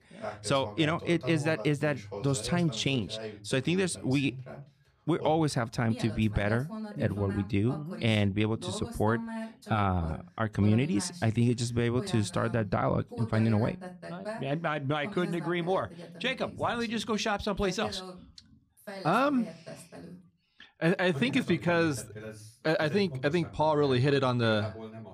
Yeah. So you know, it is that is that those times change. So I think right. there's we, we always have time to be better at mm-hmm. what we do mm-hmm. and be able to support uh, our communities. I think you just be able to start that dialogue and finding a way. And I, I, I couldn't agree more, Jacob. Why don't we just go shop someplace else? Um. I think it's because I think I think Paul really hit it on the